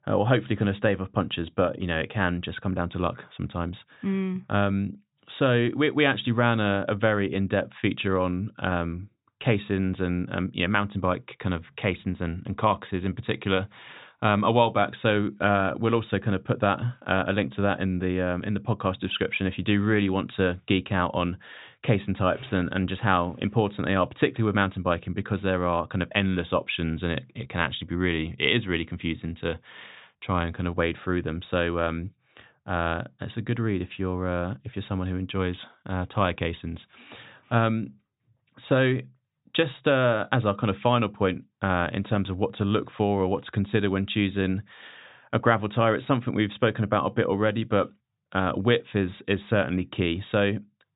or hopefully kind of stave off punches, but you know it can just come down to luck sometimes. Mm. Um, so we we actually ran a, a very in depth feature on um, casings and um, you know mountain bike kind of casings and, and carcasses in particular. Um, a while back so uh we'll also kind of put that uh, a link to that in the um, in the podcast description if you do really want to geek out on casing types and, and just how important they are particularly with mountain biking because there are kind of endless options and it, it can actually be really it is really confusing to try and kind of wade through them so um it's uh, a good read if you're uh, if you're someone who enjoys uh, tire casings um so just uh, as our kind of final point uh, in terms of what to look for or what to consider when choosing a gravel tire, it's something we've spoken about a bit already. But uh, width is is certainly key. So